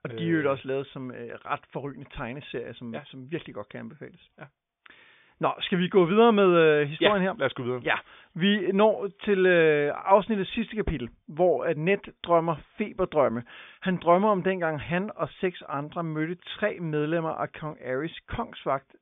Og de øh. er jo også lavet som uh, ret forrygende tegneserie, som, ja. som virkelig godt kan anbefales. Ja. Nå, skal vi gå videre med uh, historien ja, her? Ja, lad os gå videre. Ja, vi når til uh, afsnittets sidste kapitel, hvor Annette drømmer feberdrømme. Han drømmer om dengang, han og seks andre mødte tre medlemmer af Kong Aris, kongsvagt